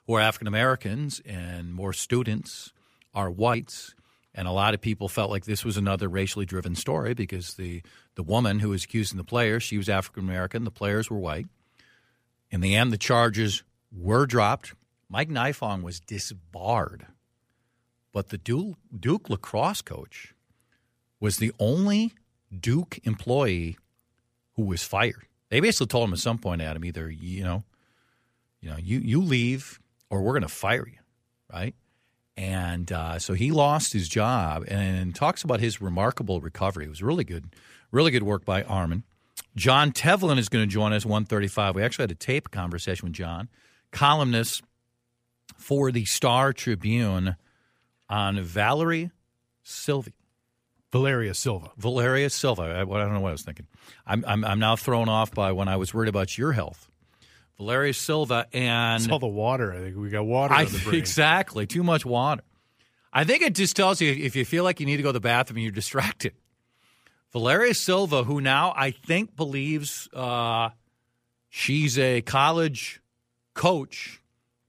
who are African-Americans and more students are whites, and a lot of people felt like this was another racially driven story because the, the woman who was accusing the players, she was African-American, the players were white. In the end, the charges were dropped. Mike Nifong was disbarred. But the Duke lacrosse coach was the only Duke employee who was fired. They basically told him at some point, Adam, either you know, you know, you, you leave, or we're going to fire you, right? And uh, so he lost his job. And talks about his remarkable recovery. It was really good, really good work by Armin. John Tevlin is going to join us. One thirty-five. We actually had a tape conversation with John, columnist for the Star Tribune. On Valerie Sylvie. Valeria Silva Valeria Silva i, I don 't know what I was thinking i I'm, I'm, I'm now thrown off by when I was worried about your health Valeria Silva and it's all the water I think we got water I, the brain. exactly too much water I think it just tells you if you feel like you need to go to the bathroom and you're distracted. Valeria Silva, who now I think believes uh, she's a college coach